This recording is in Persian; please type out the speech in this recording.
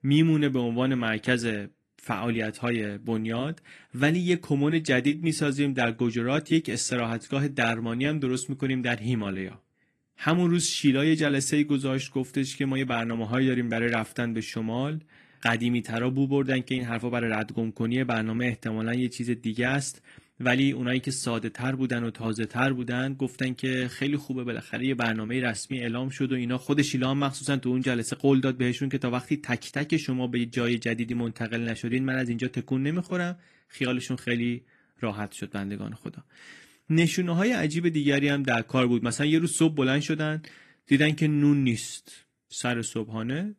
میمونه به عنوان مرکز فعالیت های بنیاد ولی یه کمون جدید میسازیم در گجرات یک استراحتگاه درمانی هم درست میکنیم در هیمالیا همون روز شیلا یه جلسه گذاشت گفتش که ما یه برنامه هایی داریم برای رفتن به شمال قدیمی ترا بو بردن که این حرفا برای ردگم کنیه برنامه احتمالا یه چیز دیگه است ولی اونایی که ساده تر بودن و تازه تر بودن گفتن که خیلی خوبه بالاخره یه برنامه رسمی اعلام شد و اینا خود شیلا هم مخصوصا تو اون جلسه قول داد بهشون که تا وقتی تک تک شما به جای جدیدی منتقل نشدین من از اینجا تکون نمیخورم خیالشون خیلی راحت شد بندگان خدا نشونه های عجیب دیگری هم در کار بود مثلا یه روز صبح بلند شدن دیدن که نون نیست سر صبحانه